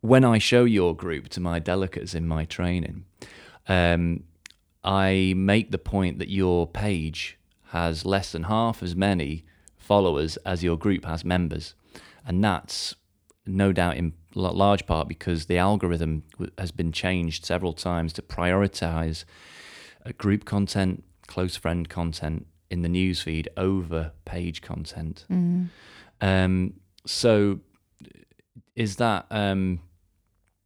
when I show your group to my delegates in my training, um, I make the point that your page has less than half as many followers as your group has members. And that's no doubt in large part because the algorithm has been changed several times to prioritize a group content. Close friend content in the newsfeed over page content. Mm. Um, so, is that um,